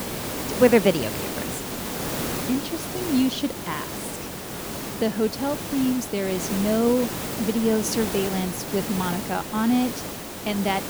were there video cameras? Interesting you should ask. The hotel claims there is no video surveillance with Monica on it, and that